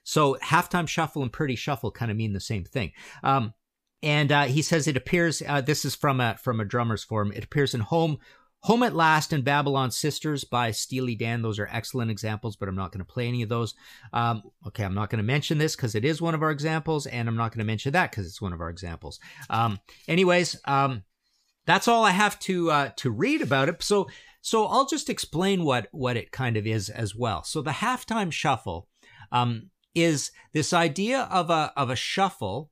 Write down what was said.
so halftime shuffle and Purdy shuffle kind of mean the same thing. Um, and uh, he says it appears. Uh, this is from a from a drummer's form. It appears in Home, Home at Last, and Babylon Sisters by Steely Dan. Those are excellent examples, but I'm not going to play any of those. Um, okay, I'm not going to mention this because it is one of our examples, and I'm not going to mention that because it's one of our examples. Um, anyways, um, that's all I have to uh, to read about it. So. So I'll just explain what what it kind of is as well. So the halftime shuffle um, is this idea of a of a shuffle